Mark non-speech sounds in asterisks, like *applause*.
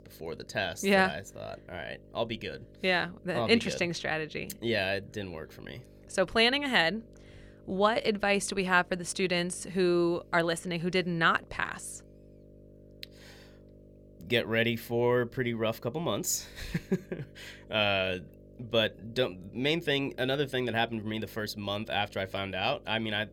before the test. Yeah. I thought, all right, I'll be good. Yeah. I'll interesting be good. strategy. Yeah. It didn't work for me. So, planning ahead, what advice do we have for the students who are listening who did not pass? Get ready for a pretty rough couple months. *laughs* uh, but don't, main thing, another thing that happened for me the first month after I found out, I mean, I